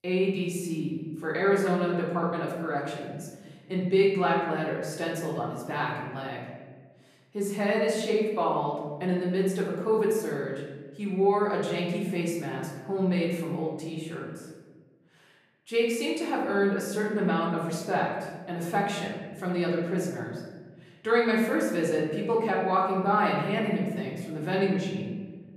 ADC for Arizona Department of Corrections in big black letters stenciled on his back and leg. His head is shaved bald, and in the midst of a COVID surge, he wore a janky face mask homemade from old T shirts. Jake seemed to have earned a certain amount of respect and affection from the other prisoners. During my first visit, people kept walking by and handing him things from the vending machine.